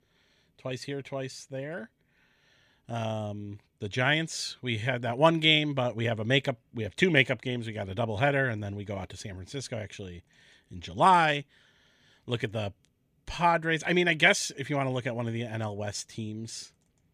Twice here, twice there. Um, the Giants, we had that one game, but we have a makeup. We have two makeup games. We got a double header, and then we go out to San Francisco actually in July. Look at the Padres. I mean, I guess if you want to look at one of the NL West teams,